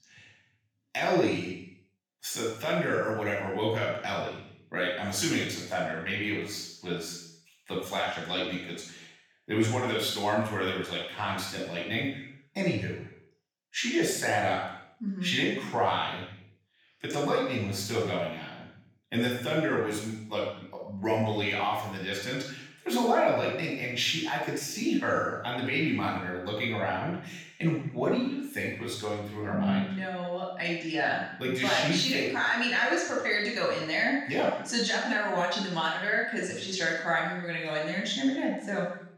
Ellie. So thunder or whatever woke up Ellie, right? I'm assuming it's a thunder. Maybe it was was the flash of lightning because it was one of those storms where there was like constant lightning. Anywho, she just sat up. Mm-hmm. She didn't cry, but the lightning was still going on. And the thunder was like rumbly off in the distance. There's a lot of lightning. and she I could see her on the baby monitor looking around. And what do you think was going through her mind? No idea. like did she she think- didn't cry. I mean, I was prepared to go in there. Yeah. So Jeff and I were watching the monitor because if she started crying, we were going to go in there and she never did. So